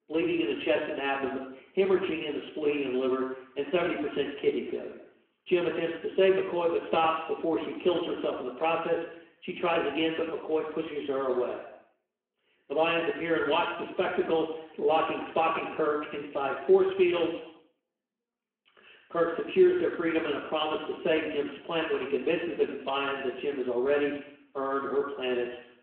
bleeding in the chest and abdomen, hemorrhaging in the spleen and liver, and seventy percent kidney failure. Jim attempts to save McCoy but stops before she kills herself in the process. She tries again but McCoy pushes her away. The Vians appear and watch the spectacle locking Spock and Kirk inside force fields. Kirk secures their freedom and a promise to save Jim's planet when he convinces the Vion that Jim has already earned her planet's